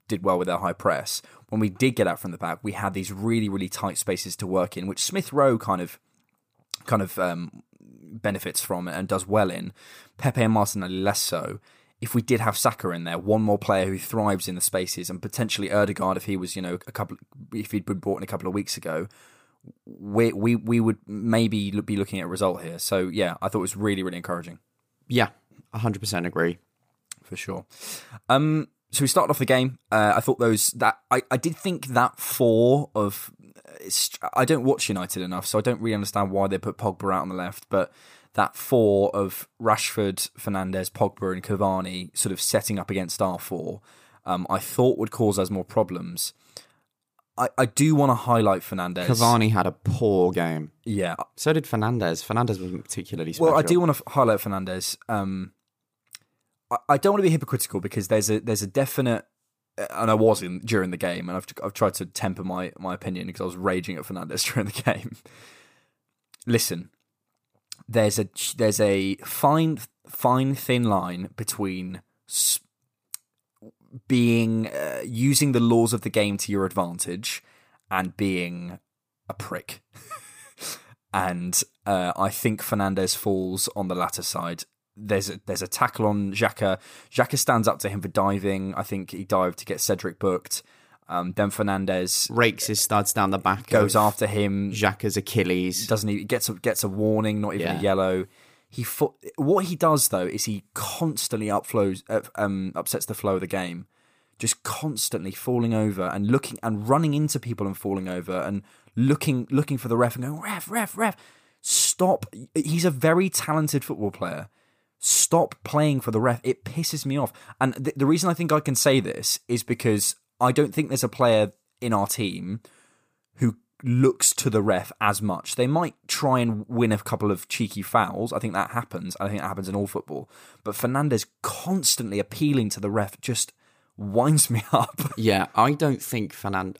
did well with their high press. When we did get out from the back, we had these really really tight spaces to work in, which Smith Rowe kind of kind of um, benefits from and does well in. Pepe and Martin are less so. If we did have Saka in there, one more player who thrives in the spaces, and potentially Erdegaard if he was you know a couple if he'd been brought in a couple of weeks ago. We, we we would maybe be looking at a result here so yeah i thought it was really really encouraging yeah 100% agree for sure um so we started off the game uh, i thought those that I, I did think that four of i don't watch united enough so i don't really understand why they put pogba out on the left but that four of rashford fernandez pogba and cavani sort of setting up against our four um, i thought would cause us more problems I, I do want to highlight Fernandez. Cavani had a poor game. Yeah, so did Fernandez. Fernandez wasn't particularly well, special. Well, I do want to f- highlight Fernandez. Um, I I don't want to be hypocritical because there's a there's a definite, and I was in during the game, and I've, I've tried to temper my, my opinion because I was raging at Fernandez during the game. Listen, there's a there's a fine fine thin line between. Sp- being uh, using the laws of the game to your advantage and being a prick and uh, i think fernandez falls on the latter side there's a, there's a tackle on Xhaka. jaka stands up to him for diving i think he dived to get cedric booked um, then fernandez rakes his studs down the back goes after him jaka's achilles doesn't he gets a, gets a warning not even yeah. a yellow he fo- what he does though is he constantly upflows uh, um upsets the flow of the game. Just constantly falling over and looking and running into people and falling over and looking looking for the ref and going ref ref ref. Stop he's a very talented football player. Stop playing for the ref. It pisses me off. And th- the reason I think I can say this is because I don't think there's a player in our team who looks to the ref as much. They might try and win a couple of cheeky fouls. I think that happens. I think that happens in all football. But Fernandez constantly appealing to the ref just winds me up. Yeah, I don't think Fernand